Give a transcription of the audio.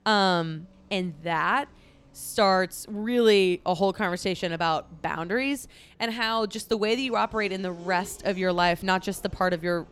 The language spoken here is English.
Um and that starts really a whole conversation about boundaries and how just the way that you operate in the rest of your life not just the part of your